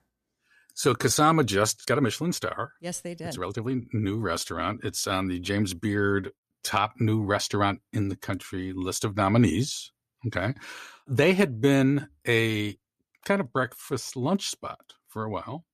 So Kasama just got a Michelin star. Yes, they did. It's a relatively new restaurant. It's on the James Beard top new restaurant in the country list of nominees. Okay. They had been a kind of breakfast lunch spot for a while